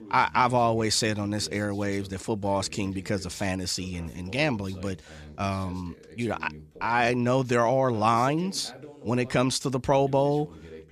I, I've always said on this airwaves that football is king because of fantasy and, and gambling. But, um, you know, I, I know there are lines when it comes to the Pro Bowl.